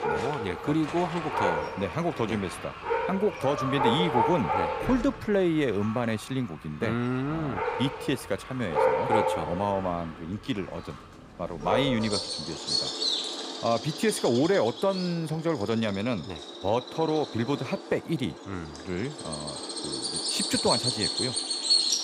버터 네. 네. 그리고 한국 더. 네, 한국 더 네. 준비했습니다. 한국 더 준비했는데 이 곡은 네. 콜드플레이의 음반에 실린 곡인데 네. 아, BTS가 참여해서 그렇죠. 어마어마한 그 인기를 얻은 바로 마이 유니버스를 준비했습니다. 아, BTS가 올해 어떤 성적을 거뒀냐면은 네. 버터로 빌보드 핫백 1위를 음. 어, 그 10주 동안 차지했고요.